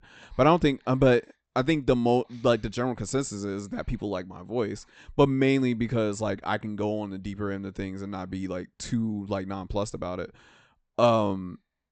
but I don't think, uh, but i think the mo like the general consensus is that people like my voice but mainly because like i can go on the deeper end of things and not be like too like nonplussed about it um